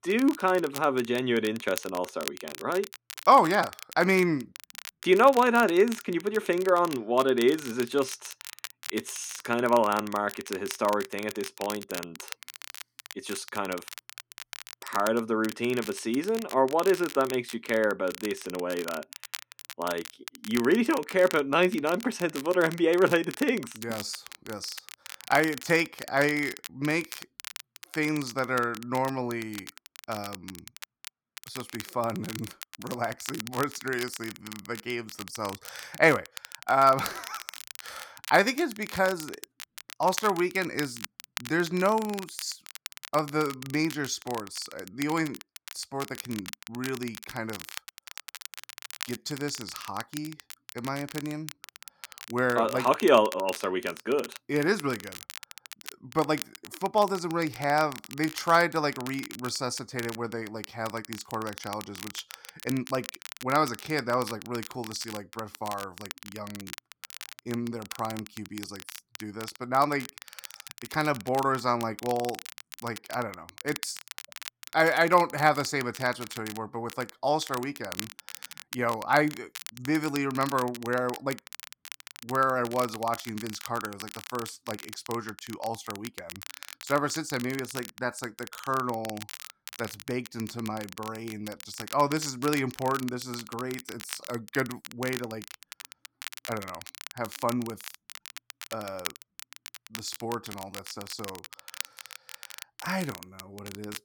do kind of have a genuine interest in All-Star Weekend, right? Oh yeah. I mean do you know why that is? Can you put your finger on what it is? Is it just, it's kind of a landmark, it's a historic thing at this point, and it's just kind of part of the routine of a season? Or what is it that makes you care about this in a way that, like, you really don't care about 99% of other NBA related things? Yes, yes. I take, I make things that are normally um, supposed to be fun and relaxing more seriously than the games themselves anyway um i think it's because all-star weekend is there's no of the major sports the only sport that can really kind of get to this is hockey in my opinion where uh, like, hockey all-star all weekend's good it is really good but, like, football doesn't really have, they tried to, like, resuscitate it where they, like, have, like, these quarterback challenges, which, and, like, when I was a kid, that was, like, really cool to see, like, Brett Favre, like, young, in their prime QBs, like, do this. But now, like, it kind of borders on, like, well, like, I don't know. It's, I, I don't have the same attachment to it anymore, but with, like, All-Star weekend, you know, I vividly remember where, like where I was watching Vince Carter. It was like the first like exposure to All Star Weekend. So ever since then, maybe it's like that's like the kernel that's baked into my brain that just like, oh, this is really important. This is great. It's a good way to like I don't know. Have fun with uh the sport and all that stuff. So I don't know what it is.